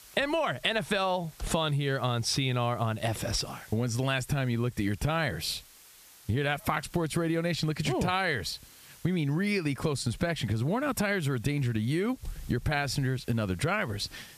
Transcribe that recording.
And more NFL fun here on CNR on FSR. When's the last time you looked at your tires? You hear that? Fox Sports Radio Nation. Look at your Ooh. tires. We mean really close inspection because worn out tires are a danger to you, your passengers, and other drivers.